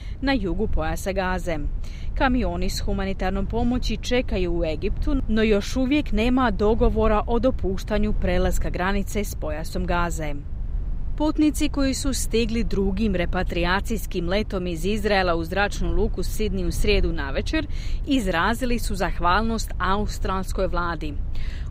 na jugu pojasa Gaze. Kamioni s humanitarnom pomoći čekaju u Egiptu, no još uvijek nema dogovora o dopuštanju prelaska granice s pojasom Gaze. Putnici koji su stigli drugim repatriacijskim letom iz Izraela u Zračnu luku Sidniju srijedu na večer izrazili su zahvalnost australskoj vladi.